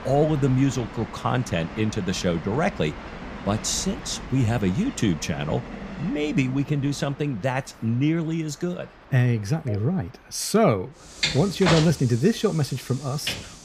all of the musical content into the show directly but since we have a youtube channel Maybe we can do something that's nearly as good. Exactly right. So, once you're done listening to this short message from us,